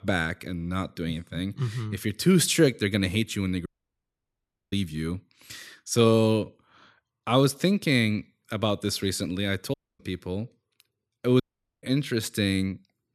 back and not do anything mm-hmm. If you're too strict, they're gonna hate you when they grow leave you so I was thinking about this recently. I told some people it was interesting